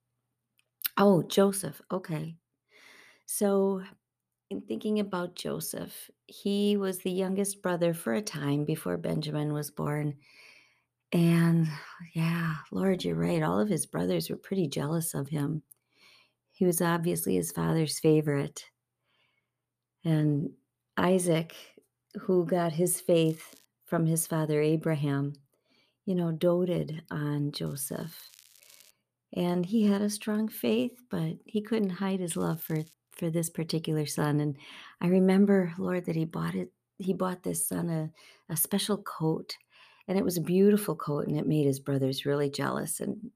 Oh, Joseph, okay. So in thinking about Joseph, he was the youngest brother for a time before Benjamin was born. And yeah, Lord, you're right, all of his brothers were pretty jealous of him. He was obviously his father's favorite and isaac who got his faith from his father abraham you know doted on joseph and he had a strong faith but he couldn't hide his love for for this particular son and i remember lord that he bought it he bought this son a, a special coat and it was a beautiful coat and it made his brothers really jealous and